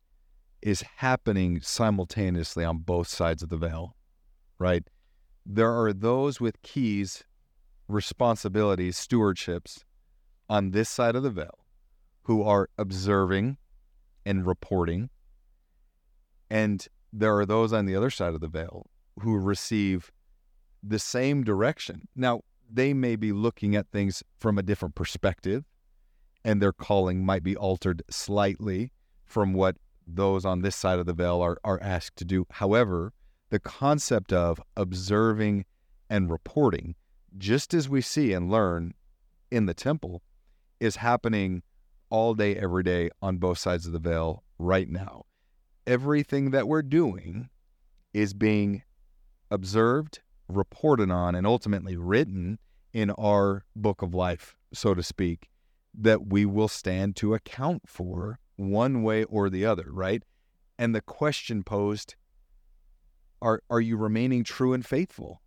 is happening simultaneously on both sides of the veil right there are those with keys responsibilities stewardships on this side of the veil who are observing and reporting and there are those on the other side of the veil who receive the same direction. Now, they may be looking at things from a different perspective, and their calling might be altered slightly from what those on this side of the veil are, are asked to do. However, the concept of observing and reporting, just as we see and learn in the temple, is happening all day, every day on both sides of the veil right now everything that we're doing is being observed reported on and ultimately written in our book of life so to speak that we will stand to account for one way or the other right and the question posed are are you remaining true and faithful